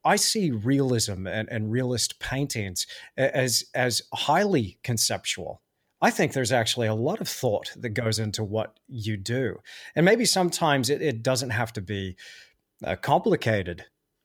I see realism and, and realist paintings as as highly conceptual. I think there's actually a lot of thought that goes into what you do, and maybe sometimes it, it doesn't have to be a complicated